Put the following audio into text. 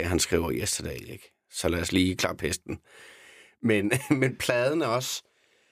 han skriver yesterday, ikke? Så lad os lige klare pesten. Men, men pladen også,